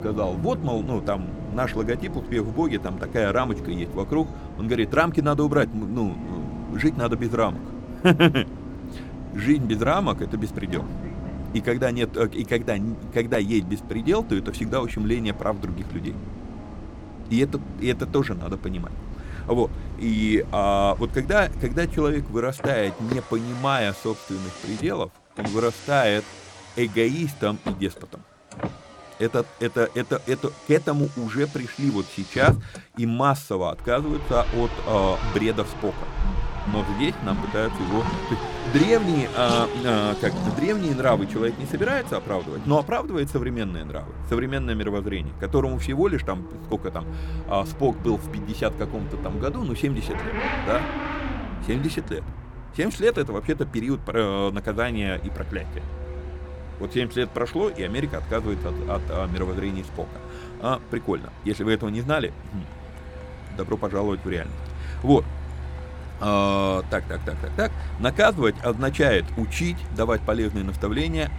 вот, мол, ну, там наш логотип «Успех в Боге», там такая рамочка есть вокруг. Он говорит, рамки надо убрать, ну, жить надо без рамок. Жизнь без рамок — это беспредел. И, когда, нет, и когда, когда есть беспредел, то это всегда ущемление прав других людей. И это, и это тоже надо понимать, вот. И а, вот когда, когда человек вырастает не понимая собственных пределов, он вырастает эгоистом и деспотом. Это, это, это, это к этому уже пришли вот сейчас и массово отказываются от а, бредов Спока. Но здесь нам пытаются его… То есть древние, а, а, как, древние нравы человек не собирается оправдывать, но оправдывает современные нравы, современное мировоззрение, которому всего лишь там сколько там… Спок был в 50 каком-то там году, ну 70 лет, да? 70 лет. 70 лет – это вообще-то период наказания и проклятия. Вот 70 лет прошло, и Америка отказывается от, от мировоззрения Спока. А, прикольно. Если вы этого не знали, добро пожаловать в реальность. Вот. Uh, так, так, так, так, так. Наказывать означает учить, давать полезные наставления,